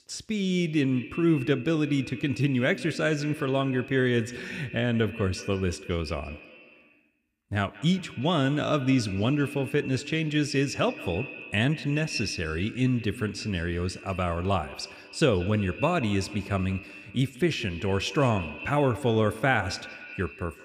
speed, improved ability to continue exercising for longer periods, and of course the list goes on. Now, each one of these wonderful fitness changes is helpful and necessary in different scenarios of our lives. So, when your body is becoming efficient or strong, powerful or fast, your